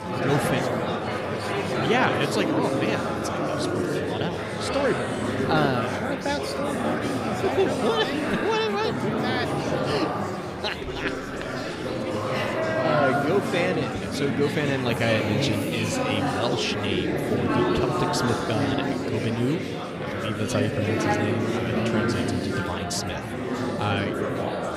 like go things fin- are on purpose or something. Yeah, it's like, oh man, it's like these were thought out storyboard. Uh, uh, what about storyboarding? Is that really what, a thing? What, do people what? do that? Uh, Gofannin So, Gofanon, like I had mentioned, is a Welsh name for the Celtic smith god Gobinu. I believe that's how you pronounce his name. Uh, it translates into divine smith.